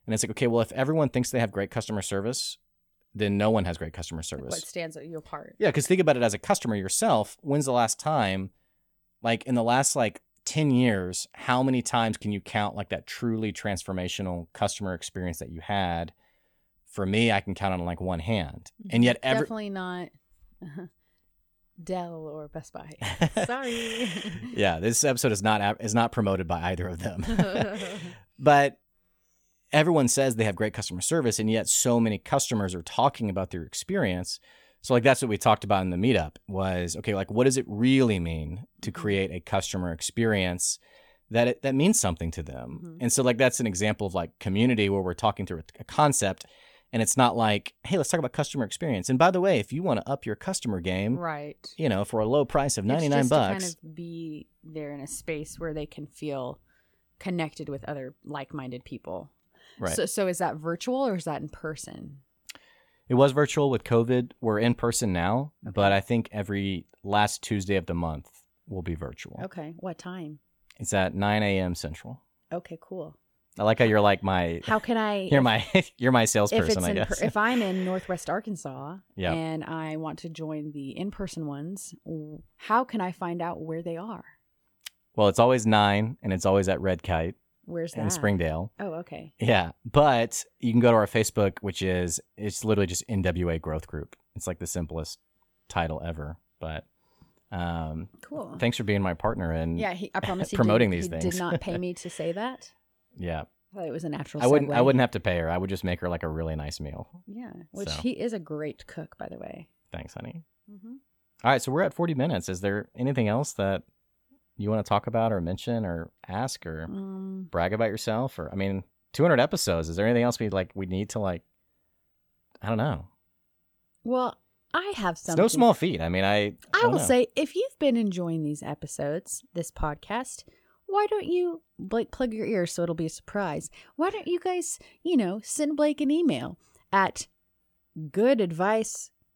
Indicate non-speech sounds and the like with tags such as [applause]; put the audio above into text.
And it's like, okay, well, if everyone thinks they have great customer service, then no one has great customer service. It stands you apart. Yeah. Because think about it as a customer yourself. When's the last time, like in the last like 10 years, how many times can you count like that truly transformational customer experience that you had? For me, I can count on like one hand. And yet, every- definitely not. [laughs] Dell or Best Buy. Sorry. [laughs] yeah, this episode is not ap- is not promoted by either of them. [laughs] but everyone says they have great customer service and yet so many customers are talking about their experience. So like that's what we talked about in the meetup was okay, like what does it really mean to create a customer experience that it that means something to them. Mm-hmm. And so like that's an example of like community where we're talking to a, t- a concept and it's not like hey let's talk about customer experience and by the way if you want to up your customer game right you know for a low price of 99 bucks kind of be there in a space where they can feel connected with other like-minded people right. so, so is that virtual or is that in person it was virtual with covid we're in person now okay. but i think every last tuesday of the month will be virtual okay what time it's at 9 a.m central okay cool I like how you're like my. How can I? You're if, my. You're my salesperson. If, it's I guess. In per, if I'm in Northwest Arkansas yep. and I want to join the in-person ones, how can I find out where they are? Well, it's always nine, and it's always at Red Kite. Where's in that? In Springdale. Oh, okay. Yeah, but you can go to our Facebook, which is it's literally just NWA Growth Group. It's like the simplest title ever. But um, cool. Thanks for being my partner and yeah, he, I promise [laughs] promoting you did, these he things. Did not pay me to say that. Yeah, it was a natural. I segue. wouldn't. I wouldn't have to pay her. I would just make her like a really nice meal. Yeah, so. which he is a great cook, by the way. Thanks, honey. Mm-hmm. All right, so we're at forty minutes. Is there anything else that you want to talk about, or mention, or ask, or mm. brag about yourself? Or I mean, two hundred episodes. Is there anything else we like? We need to like. I don't know. Well, I have some. No small feat. I mean, I. I, I don't will know. say, if you've been enjoying these episodes, this podcast. Why don't you, Blake, plug your ears so it'll be a surprise? Why don't you guys, you know, send Blake an email at goodadvice.